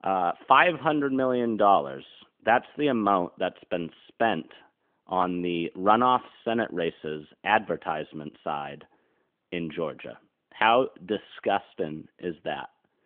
five hundred million dollars. That's the amount that's been spent on the runoff Senate races advertisement side in Georgia. How disgusting is that?